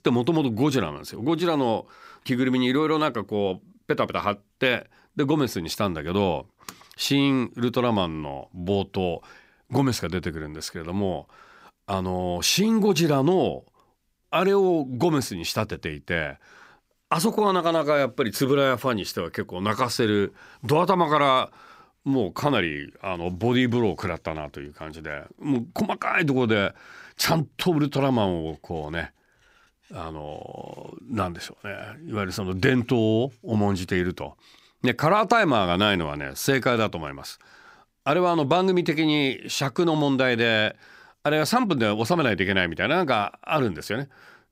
て元々ゴジラなんですよ。ゴジラの着ぐるみにいろいろなんかこうペタペタ貼って。でゴメスにしたんだけど『シン・ウルトラマン』の冒頭『ゴメス』が出てくるんですけれどもあのシン・ゴジラのあれをゴメスに仕立てていてあそこはなかなかやっぱり円谷ファンにしては結構泣かせるど頭からもうかなりあのボディーブローを食らったなという感じでもう細かいところでちゃんとウルトラマンをこうねあのなんでしょうねいわゆるその伝統を重んじていると。ね、カラータイマーがないのは、ね、正解だと思いますあれはあの番組的に尺の問題であれは三分で収めないといけないみたいななんかあるんですよね